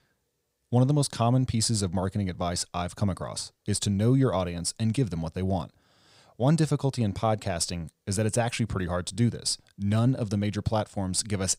One of the most common pieces of marketing advice I've come across is to know your audience and give them what they want. One difficulty in podcasting is that it's actually pretty hard to do this. None of the major platforms give us